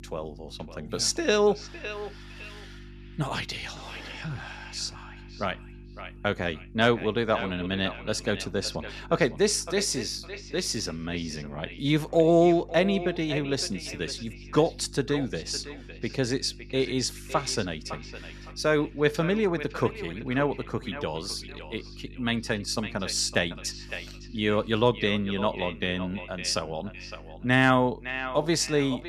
12 or something, but yeah. still not ideal. Sigh. Right. Okay. No, we'll do that one in a minute. Let's go to this one. Okay, this this is this is amazing, right? You've all anybody who listens to this, you've got to do this because it's it is fascinating. So, we're familiar with the cookie. We know what the cookie does. It maintains some kind of state. You're, you're logged in, you're not logged in, and so on. Now, obviously.